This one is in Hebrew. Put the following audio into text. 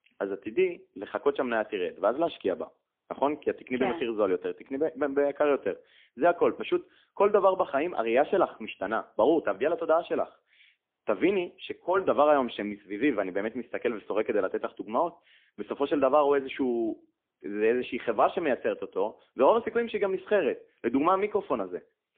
אז עתידי לחכות שהמניה תרד ואז להשקיע בה, נכון? כי את תקני כן. במחיר זול יותר, תקני ב- ב- ביקר יותר, זה הכל, פשוט כל דבר בחיים, הראייה שלך משתנה, ברור, תהבדיל על התודעה שלך. תביני שכל דבר היום שמסביבי, ואני באמת מסתכל ושוחק כדי לתת לך דוגמאות, בסופו של דבר הוא איזשהו, זה איזושה, איזושהי חברה שמייצרת אותו, ורוב הסיכויים שהיא גם נסחרת, לדוגמה המיקרופון הזה.